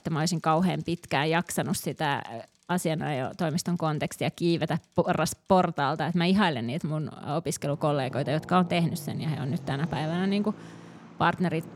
mä olisin kauhean pitkään jaksanut sitä asianajotoimiston konteksti ja kiivetä porras portaalta. Että mä ihailen niitä mun opiskelukollegoita, jotka on tehnyt sen ja he on nyt tänä päivänä niin kuin